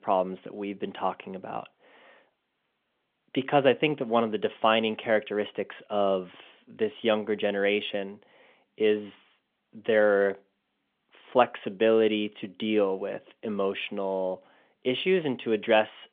problems that we've been talking about. Because I think that one of the defining characteristics of this younger generation is their flexibility to deal with emotional issues and to address